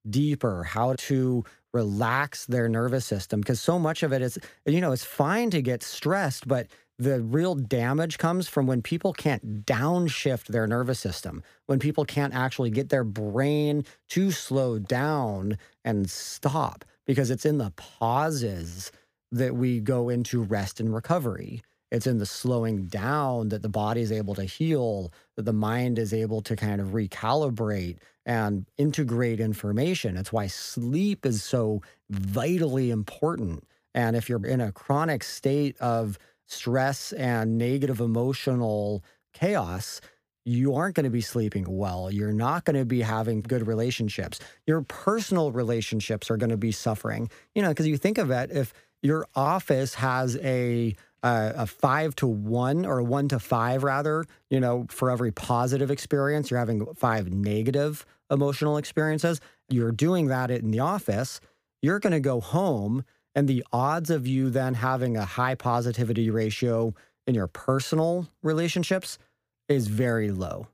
deeper how to Relax their nervous system because so much of it is, you know, it's fine to get stressed, but the real damage comes from when people can't downshift their nervous system, when people can't actually get their brain to slow down and stop because it's in the pauses that we go into rest and recovery. It's in the slowing down that the body is able to heal, that the mind is able to kind of recalibrate and integrate information. It's why sleep is so vitally important. And if you're in a chronic state of stress and negative emotional chaos, you aren't going to be sleeping well. You're not going to be having good relationships. Your personal relationships are going to be suffering, you know, because you think of it if your office has a a five to one or one to five, rather, you know, for every positive experience, you're having five negative emotional experiences. You're doing that in the office, you're going to go home, and the odds of you then having a high positivity ratio in your personal relationships is very low.